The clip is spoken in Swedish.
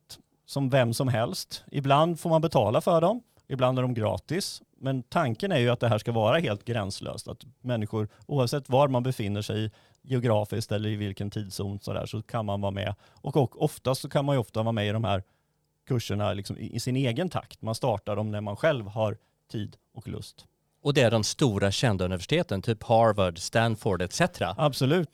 som vem som helst. Ibland får man betala för dem, ibland är de gratis. Men tanken är ju att det här ska vara helt gränslöst. Att människor, oavsett var man befinner sig geografiskt eller i vilken tidszon, så, där, så kan man vara med. Och, och så kan man ju ofta vara med i de här kurserna liksom, i, i sin egen takt. Man startar dem när man själv har tid och lust. Och det är de stora kända universiteten, typ Harvard, Stanford etc. Absolut.